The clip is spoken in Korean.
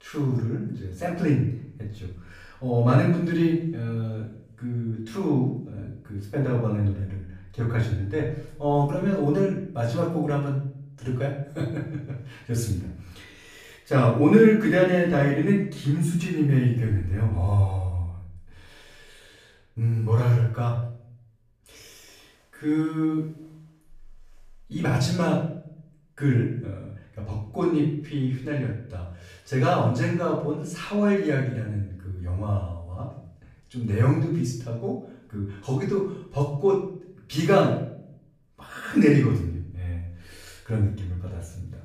True를 이제 샘플링 했죠. 어 많은 분들이 어, 그 True 그 s p e n d e a l l e 노래를 기억하셨는데 어 그러면 오늘 마지막 곡을 한번 들을까요? 좋습니다. 자, 오늘 그대안의 다이리는 김수지님의 이겼는데요. 어, 음, 뭐라 그럴까. 그, 이 마지막 글, 어, 그러니까 벚꽃잎이 휘날렸다. 제가 언젠가 본 4월 이야기라는 그 영화와 좀 내용도 비슷하고, 그, 거기도 벚꽃, 비가 막 내리거든요. 예, 네, 그런 느낌을 받았습니다.